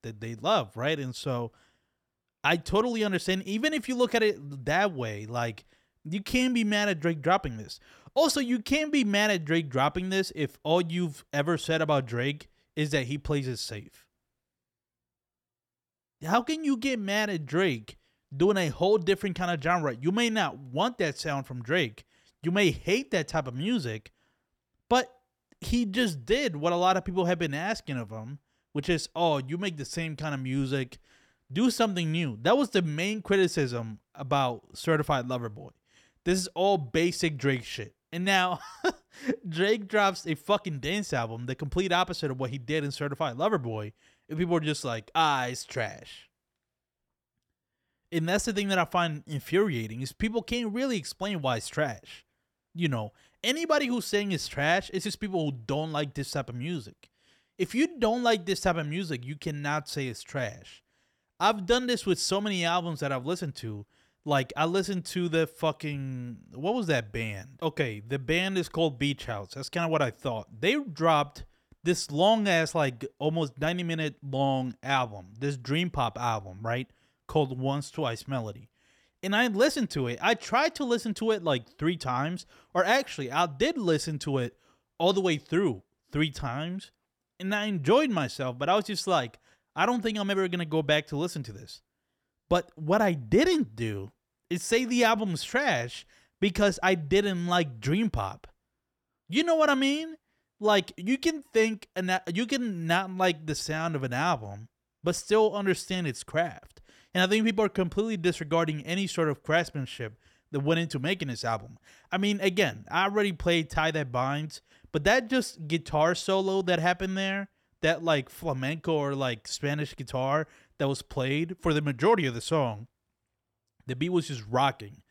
that they love, right? And so, I totally understand. Even if you look at it that way, like you can't be mad at Drake dropping this. Also, you can't be mad at Drake dropping this if all you've ever said about Drake is that he plays it safe. How can you get mad at Drake doing a whole different kind of genre? You may not want that sound from Drake. You may hate that type of music, but he just did what a lot of people have been asking of him, which is, oh, you make the same kind of music. Do something new. That was the main criticism about Certified Lover Boy. This is all basic Drake shit. And now Drake drops a fucking dance album, the complete opposite of what he did in Certified Lover Boy. And people are just like, ah, it's trash. And that's the thing that I find infuriating is people can't really explain why it's trash. You know. Anybody who's saying it's trash, it's just people who don't like this type of music. If you don't like this type of music, you cannot say it's trash. I've done this with so many albums that I've listened to. Like, I listened to the fucking what was that band? Okay. The band is called Beach House. That's kind of what I thought. They dropped this long ass, like almost 90 minute long album, this dream pop album, right? Called Once Twice Melody. And I listened to it. I tried to listen to it like three times, or actually, I did listen to it all the way through three times. And I enjoyed myself, but I was just like, I don't think I'm ever gonna go back to listen to this. But what I didn't do is say the album's trash because I didn't like dream pop. You know what I mean? Like you can think and you can not like the sound of an album, but still understand its craft. And I think people are completely disregarding any sort of craftsmanship that went into making this album. I mean, again, I already played Tie That Binds, but that just guitar solo that happened there, that like flamenco or like Spanish guitar that was played for the majority of the song, the beat was just rocking.